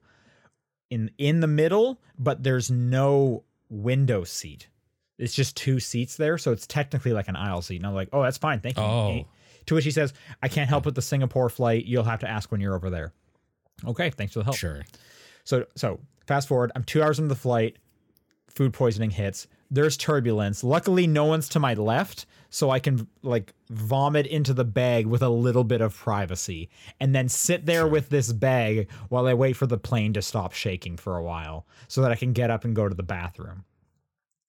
in, in the middle, but there's no window seat. It's just two seats there. So it's technically like an aisle seat. And I'm like, Oh, that's fine. Thank you. Oh. To which he says, I can't help with the Singapore flight. You'll have to ask when you're over there. Okay, thanks for the help. Sure. So so fast forward. I'm two hours into the flight. Food poisoning hits. There's turbulence. Luckily, no one's to my left. So I can like vomit into the bag with a little bit of privacy. And then sit there Sorry. with this bag while I wait for the plane to stop shaking for a while. So that I can get up and go to the bathroom.